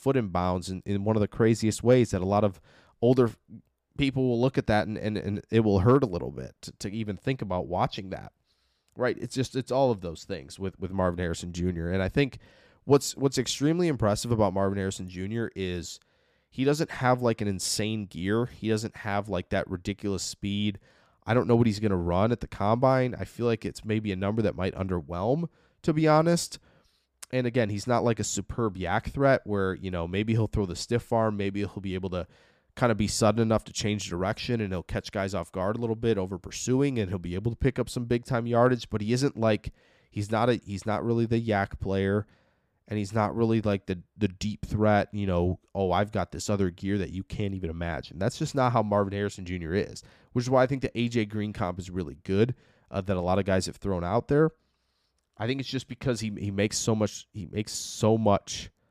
in bounds in one of the craziest ways that a lot of older people will look at that and, and, and it will hurt a little bit to, to even think about watching that, right? It's just it's all of those things with with Marvin Harrison Jr. And I think what's what's extremely impressive about Marvin Harrison Jr. is he doesn't have like an insane gear. He doesn't have like that ridiculous speed. I don't know what he's gonna run at the combine. I feel like it's maybe a number that might underwhelm, to be honest. And again, he's not like a superb yak threat where you know maybe he'll throw the stiff arm, maybe he'll be able to kind of be sudden enough to change direction and he'll catch guys off guard a little bit over pursuing, and he'll be able to pick up some big time yardage. But he isn't like he's not a, he's not really the yak player, and he's not really like the the deep threat. You know, oh, I've got this other gear that you can't even imagine. That's just not how Marvin Harrison Jr. is, which is why I think the AJ Green comp is really good uh, that a lot of guys have thrown out there. I think it's just because he, he makes so much he makes so much